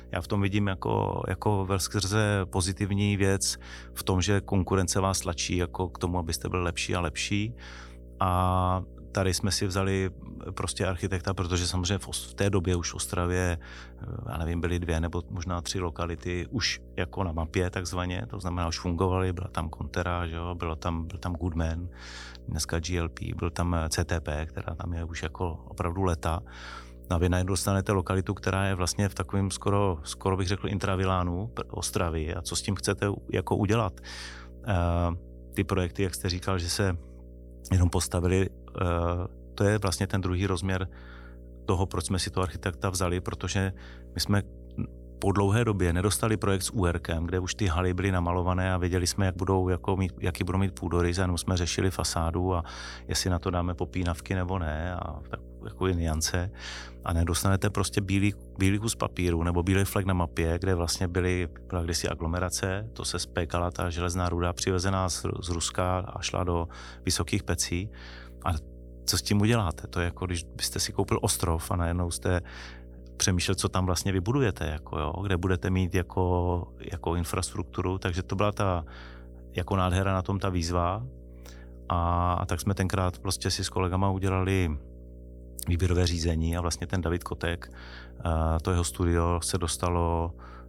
já v tom vidím jako, jako velzkřeze pozitivní věc v tom, že konkurence vás tlačí jako k tomu, abyste byli lepší a lepší, a tady jsme si vzali prostě architekta, protože samozřejmě v, té době už v Ostravě, já nevím, byly dvě nebo možná tři lokality už jako na mapě takzvaně, to znamená, už fungovaly, byla tam Kontera, bylo tam, byl tam Goodman, dneska GLP, byl tam CTP, která tam je už jako opravdu leta. No, a vy najednou dostanete lokalitu, která je vlastně v takovém skoro, skoro bych řekl, intravilánu v Ostravy a co s tím chcete jako udělat. Ty projekty, jak jste říkal, že se jenom postavili. To je vlastně ten druhý rozměr toho, proč jsme si to architekta vzali, protože my jsme po dlouhé době nedostali projekt s URK, kde už ty haly byly namalované a věděli jsme, jak budou, jako mít, jaký budou mít půdory, jsme řešili fasádu a jestli na to dáme popínavky nebo ne. A tak jako niance a nedostanete prostě bílý, kus papíru nebo bílý flag na mapě, kde vlastně byly, byla kdysi aglomerace, to se spékala ta železná ruda přivezená z, z, Ruska a šla do vysokých pecí. A co s tím uděláte? To je jako, když byste si koupil ostrov a najednou jste přemýšlel, co tam vlastně vybudujete, jako jo, kde budete mít jako, jako infrastrukturu, takže to byla ta jako nádhera na tom ta výzva. A, a tak jsme tenkrát prostě vlastně si s kolegama udělali výběrové řízení a vlastně ten David Kotek, to jeho studio se dostalo